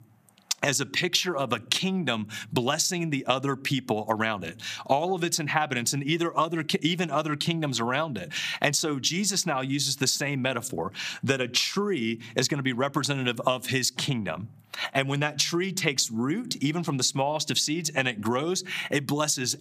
as a picture of a kingdom blessing the other people around it all of its inhabitants and either other, even other kingdoms around it and so Jesus now uses the same metaphor that a tree is going to be representative of his kingdom and when that tree takes root even from the smallest of seeds and it grows it blesses